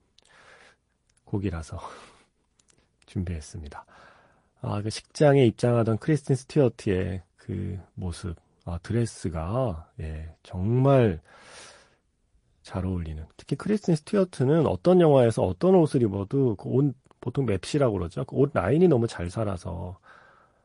곡이라서 준비했습니다. 아그 식장에 입장하던 크리스틴 스튜어트의 그 모습, 아, 드레스가 예, 정말 잘 어울리는 특히 크리스틴 스튜어트는 어떤 영화에서 어떤 옷을 입어도 옷그 보통 맵시라고 그러죠 그옷 라인이 너무 잘 살아서